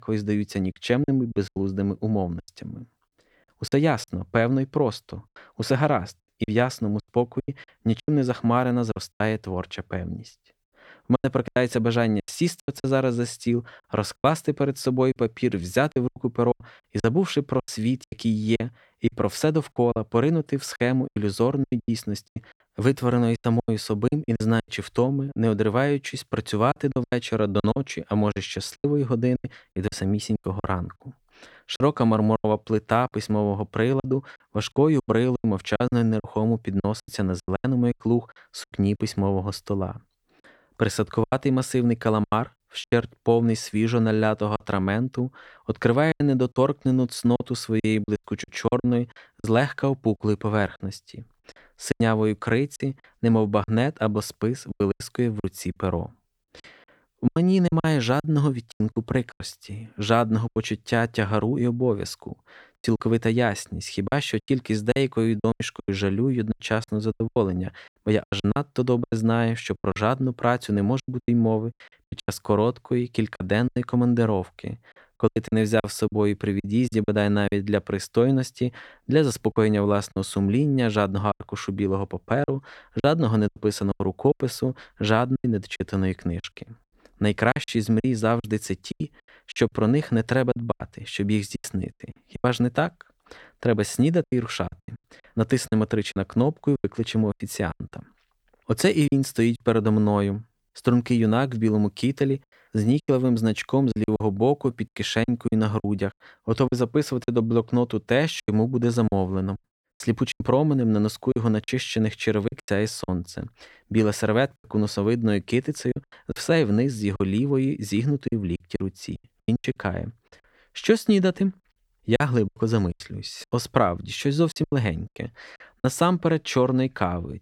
і здаються нікчемними безглуздими умовностями. Усе ясно, певно й просто, усе гаразд і в ясному спокої, нічим не захмарена зростає творча певність. У мене прокидається бажання сісти оце зараз за стіл, розкласти перед собою папір, взяти в руку перо і, забувши про світ, який є, і про все довкола, поринути в схему ілюзорної дійсності, витвореної самою собим і не знаючи втоми, не одриваючись, працювати до вечора, до ночі, а може, щасливої години і до самісінького ранку. Широка мармурова плита письмового приладу важкою брилою мовчазно й нерухомо підноситься на зеленому еклух сукні письмового стола. Присадкуватий масивний каламар, вщерт повний свіжо налятого атраменту, відкриває недоторкнену цноту своєї блискучо чорної, злегка опуклої поверхності, синявої криці, немов багнет або спис вилискує в руці перо. У мені немає жадного відтінку прикрості, жадного почуття тягару і обов'язку, цілковита ясність, хіба що тільки з деякою домішкою жалю й одночасне задоволення, бо я аж надто добре знаю, що про жадну працю не може бути й мови під час короткої, кількаденної командировки, коли ти не взяв з собою при від'їзді, бодай навіть для пристойності, для заспокоєння власного сумління, жадного аркушу білого паперу, жадного недописаного рукопису, жадної недочитаної книжки. Найкращі з мрій завжди це ті, що про них не треба дбати, щоб їх здійснити. Хіба ж не так? Треба снідати й рушати. Натиснемо тричі на кнопку і викличемо офіціанта. Оце і він стоїть передо мною, стрункий юнак в білому кітелі, нікелевим значком з лівого боку під кишенькою на грудях, готовий записувати до блокноту те, що йому буде замовлено. Сліпучим променем на носку його начищених червик сяє сонце, біла серветка куносовидною китицею, все вниз з його лівої, зігнутої в лікті руці. Він чекає. Що снідати? Я глибоко замислююсь. Осправді, щось зовсім легеньке. Насамперед чорної кави,